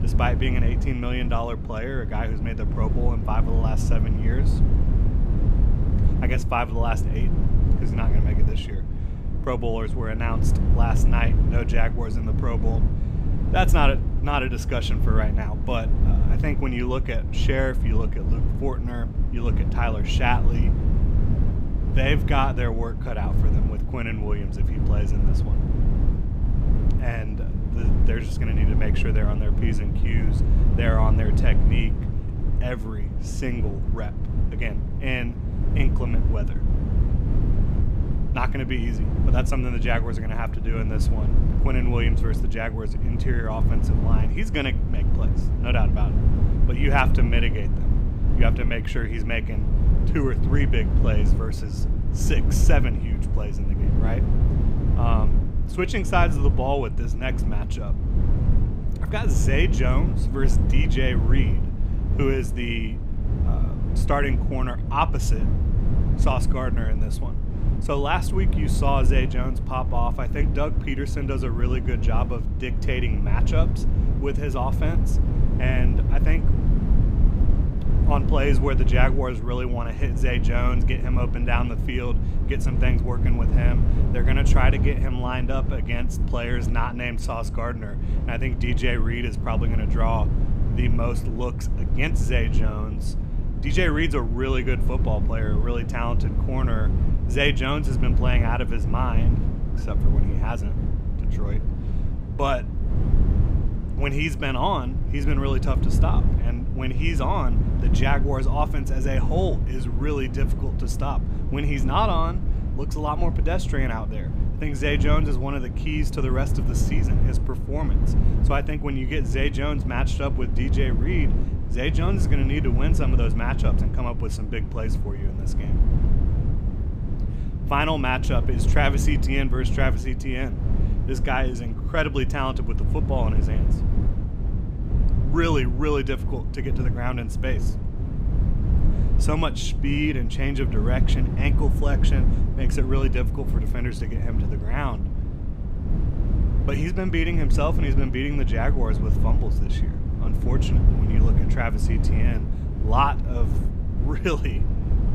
despite being an 18 million dollar player, a guy who's made the Pro Bowl in five of the last seven years. I guess five of the last eight, because he's not gonna make it this year. Pro Bowlers were announced last night. No Jaguars in the Pro Bowl. That's not a not a discussion for right now. But uh, I think when you look at Sheriff, you look at Luke Fortner, you look at Tyler Shatley, they've got their work cut out for them with Quinn and Williams if he plays in this one. And the, they're just going to need to make sure they're on their p's and q's, they're on their technique, every single rep. Again, in inclement weather, not going to be easy. But that's something the Jaguars are going to have to do in this one and Williams versus the Jaguars' interior offensive line—he's going to make plays, no doubt about it. But you have to mitigate them. You have to make sure he's making two or three big plays versus six, seven huge plays in the game, right? Um, switching sides of the ball with this next matchup—I've got Zay Jones versus DJ Reed, who is the uh, starting corner opposite Sauce Gardner in this one. So last week you saw Zay Jones pop off. I think Doug Peterson does a really good job of dictating matchups with his offense, and I think on plays where the Jaguars really want to hit Zay Jones, get him open down the field, get some things working with him, they're going to try to get him lined up against players not named Sauce Gardner, and I think DJ Reed is probably going to draw the most looks against Zay Jones. DJ Reed's a really good football player, a really talented corner. Zay Jones has been playing out of his mind, except for when he hasn't, Detroit. But when he's been on, he's been really tough to stop. And when he's on, the Jaguars offense as a whole is really difficult to stop. When he's not on, looks a lot more pedestrian out there. I think Zay Jones is one of the keys to the rest of the season, his performance. So I think when you get Zay Jones matched up with DJ Reed, Zay Jones is going to need to win some of those matchups and come up with some big plays for you in this game. Final matchup is Travis Etienne versus Travis Etienne. This guy is incredibly talented with the football in his hands. Really, really difficult to get to the ground in space. So much speed and change of direction, ankle flexion makes it really difficult for defenders to get him to the ground. But he's been beating himself and he's been beating the Jaguars with fumbles this year. Unfortunately, when you look at Travis Etienne, a lot of really,